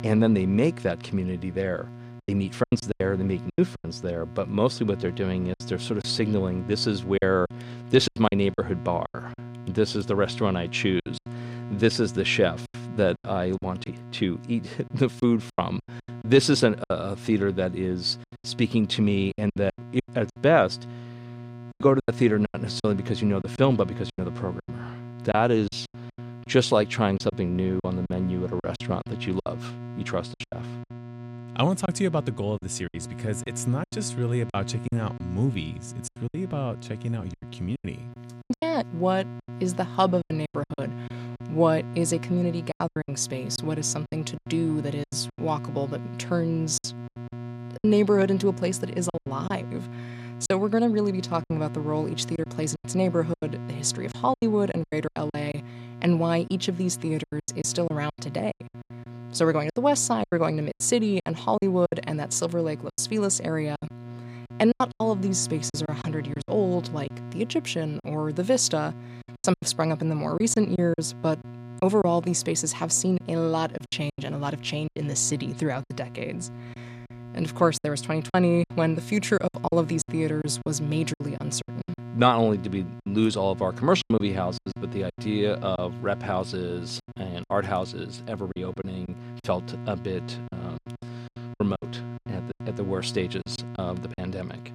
and then they make that community there they meet friends there, they make new friends there, but mostly what they're doing is they're sort of signaling this is where, this is my neighborhood bar, this is the restaurant I choose, this is the chef that I want to eat the food from, this is a, a theater that is speaking to me, and that if at its best, you go to that theater not necessarily because you know the film but because you know the programmer. That is just like trying something new on the menu at a restaurant that you love, you trust the chef. I want to talk to you about the goal of the series because it's not just really about checking out movies, it's really about checking out your community. Yeah, what is the hub of a neighborhood? What is a community gathering space? What is something to do that is walkable that turns a neighborhood into a place that is alive? So we're going to really be talking about the role each theater plays in its neighborhood, the history of Hollywood and greater LA, and why each of these theaters is still around today. So we're going to the West Side, we're going to Mid-City and Hollywood and that Silver Lake Los Feliz area. And not all of these spaces are 100 years old like the Egyptian or the Vista. Some have sprung up in the more recent years, but overall these spaces have seen a lot of change and a lot of change in the city throughout the decades. And of course, there was 2020, when the future of all of these theaters was majorly uncertain. Not only did we lose all of our commercial movie houses, but the idea of rep houses and art houses ever reopening felt a bit um, remote at the at the worst stages of the pandemic.